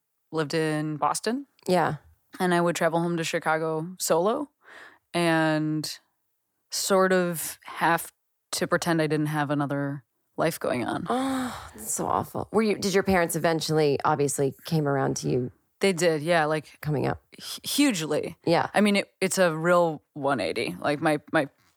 lived in boston yeah and i would travel home to chicago solo and sort of have to pretend i didn't have another life going on. Oh that's so awful. Were you did your parents eventually obviously came around to you? They did, yeah. Like coming up. H- hugely. Yeah. I mean it, it's a real 180. Like my my